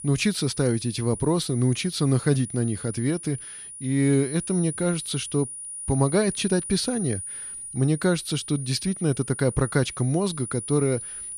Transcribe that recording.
научиться ставить эти вопросы, научиться находить на них ответы. И это, мне кажется, что помогает читать Писание, мне кажется, что действительно это такая прокачка мозга, которая